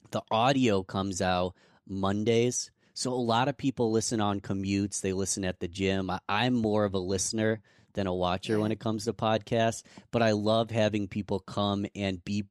The audio comes out Mondays. So a lot of people listen on commutes, they listen at the gym. I, I'm more of a listener than a watcher yeah. when it comes to podcasts, but I love having people come and be